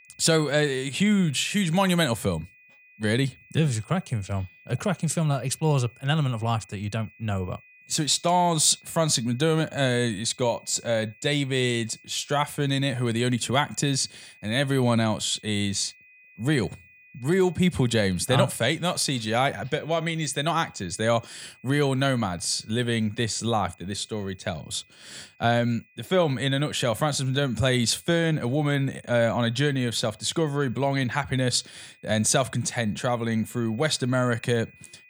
So, a uh, huge, huge monumental film, really. It was a cracking film. A cracking film that explores a, an element of life that you don't know about. So, it stars Francis McDermott, uh, it's got uh, David Straffen in it, who are the only two actors, and everyone else is real. Real people, James. They're no. not fake, not CGI. But what I mean is, they're not actors. They are real nomads living this life that this story tells. Um, the film, in a nutshell, Frances McDermott plays Fern, a woman uh, on a journey of self-discovery, belonging, happiness, and self-content. Traveling through West America,